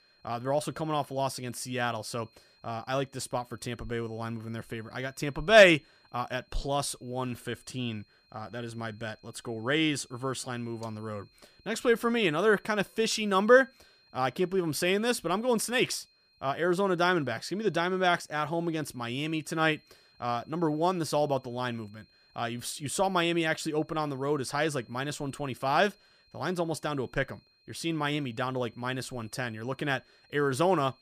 they're also coming off a loss against Seattle. So uh, I like this spot for Tampa Bay with a line move in their favor. I got Tampa Bay uh, at plus 115. Uh, that is my bet. Let's go raise. Reverse line move on the road. Next play for me, another kind of fishy number. Uh, I can't believe I'm saying this, but I'm going snakes. Uh, Arizona Diamondbacks. Give me the Diamondbacks at home against Miami tonight. Uh, number one, this is all about the line movement. Uh, you've, you saw Miami actually open on the road as high as like minus 125. The line's almost down to a pick 'em. You're seeing Miami down to like minus 110. You're looking at Arizona